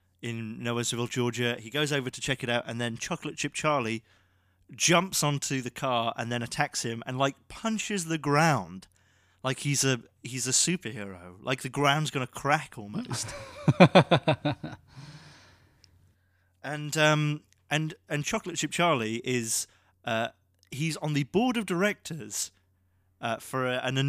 in noahsville Georgia. He goes over to check it out, and then Chocolate Chip Charlie jumps onto the car and then attacks him and like punches the ground, like he's a He's a superhero like the ground's gonna crack almost and um, and and chocolate chip Charlie is uh, he's on the board of directors uh, for a, an